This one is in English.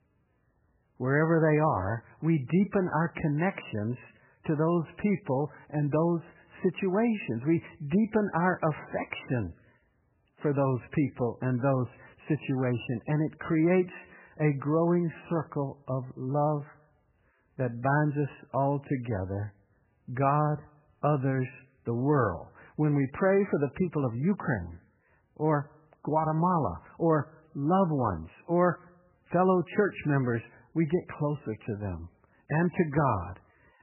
wherever they are, we deepen our connections to those people and those situations. We deepen our affection for those people and those situations. And it creates a growing circle of love that binds us all together. God others the world. When we pray for the people of Ukraine or Guatemala or loved ones or fellow church members, we get closer to them and to God